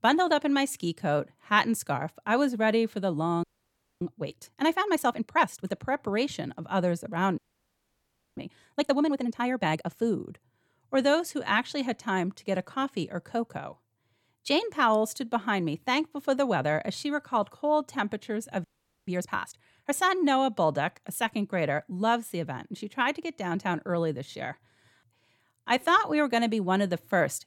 Bundled up in my ski coat, hat, and scarf, I was ready for the long wait, and I found myself impressed with the preparation of others around me, like the woman with an entire bag of food, or those who actually had time to get a coffee or cocoa. Jane Powell stood behind me, thankful for the weather as she recalled cold temperatures of years past. Her son Noah Bulduk, a second grader, loves the event, and she tried to get downtown early this year. I thought we were going to be one of the first,